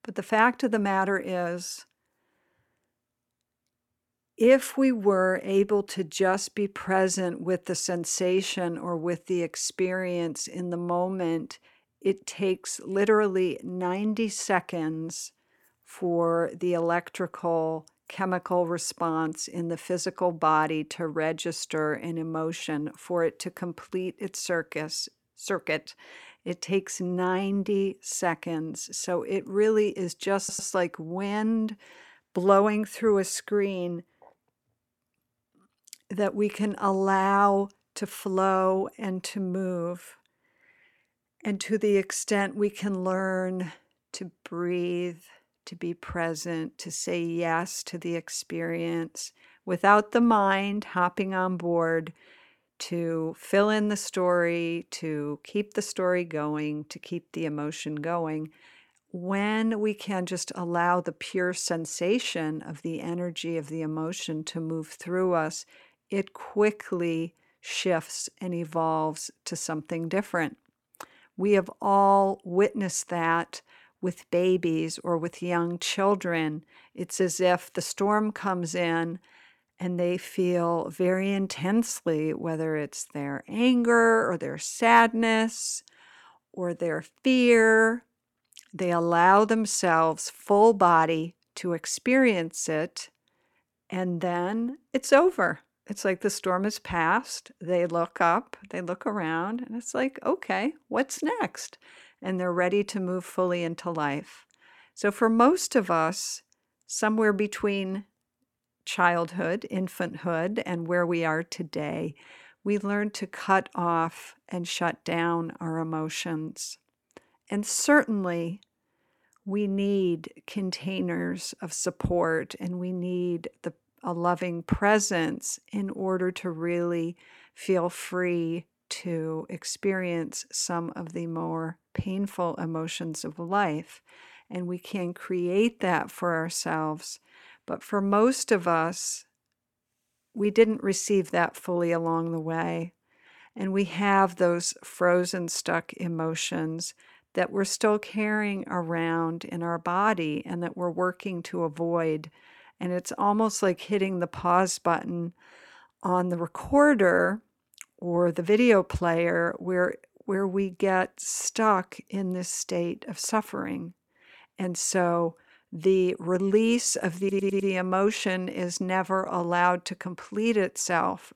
But the fact of the matter is, if we were able to just be present with the sensation or with the experience in the moment, it takes literally 90 seconds for the electrical chemical response in the physical body to register an emotion for it to complete its circus circuit it takes 90 seconds so it really is just like wind blowing through a screen that we can allow to flow and to move and to the extent we can learn to breathe to be present, to say yes to the experience without the mind hopping on board to fill in the story, to keep the story going, to keep the emotion going. When we can just allow the pure sensation of the energy of the emotion to move through us, it quickly shifts and evolves to something different. We have all witnessed that. With babies or with young children, it's as if the storm comes in and they feel very intensely, whether it's their anger or their sadness or their fear. They allow themselves full body to experience it and then it's over. It's like the storm has passed. They look up, they look around, and it's like, okay, what's next? And they're ready to move fully into life. So, for most of us, somewhere between childhood, infanthood, and where we are today, we learn to cut off and shut down our emotions. And certainly, we need containers of support and we need the, a loving presence in order to really feel free to experience some of the more. Painful emotions of life. And we can create that for ourselves. But for most of us, we didn't receive that fully along the way. And we have those frozen, stuck emotions that we're still carrying around in our body and that we're working to avoid. And it's almost like hitting the pause button on the recorder or the video player where. Where we get stuck in this state of suffering. And so the release of the emotion is never allowed to complete itself